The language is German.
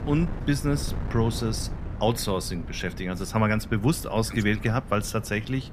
und Business Process Outsourcing beschäftigen. Also das haben wir ganz bewusst ausgewählt gehabt, weil es tatsächlich